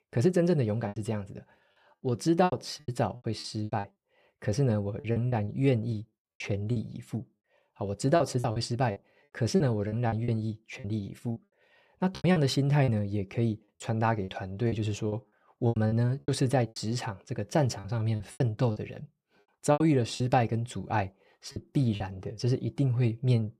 可是真正的勇敢是这样子的：我知道迟早会失败，可是呢，我仍然愿意全力以赴。好，我知道迟早会失败，可是呢，我仍然愿意全力以赴。那同样的心态呢，也可以传达给团队，就是说，我们呢，就是在职场这个战场上面奋斗的人，遭遇了失败跟阻碍。是必然的，这是一定会面